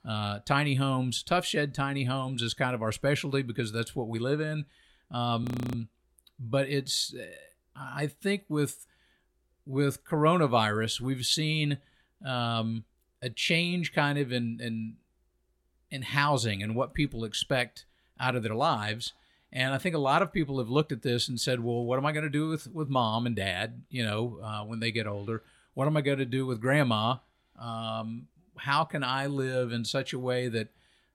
uh, tiny homes, tough shed tiny homes is kind of our specialty because that's what we live in. Um, but it's I think with with coronavirus, we've seen, um, a change kind of in, in, in housing and what people expect out of their lives and i think a lot of people have looked at this and said well what am i going to do with, with mom and dad you know uh, when they get older what am i going to do with grandma um, how can i live in such a way that uh,